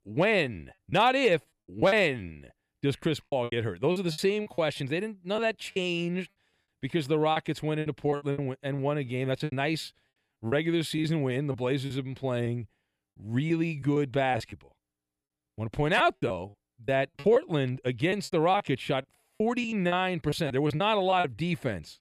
when? not if, when? does chris paul get hurt? those are the same questions. they didn't, none of that changed because the rockets went into portland and won a game. that's a nice regular season win. the blazers have been playing really good basketball. I want to point out, though, that portland against the rockets shot Forty-nine percent. There was not a lot of defense,